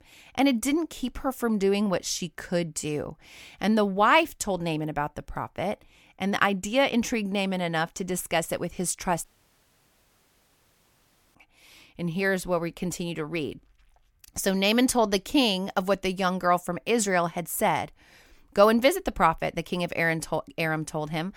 And it didn't keep her from doing what she could do. And the wife told Naaman about the prophet. And the idea intrigued Naaman enough to discuss it with his trusted king. And here's where we continue to read. So Naaman told the king of what the young girl from Israel had said. Go and visit the prophet. The king of Aram told him,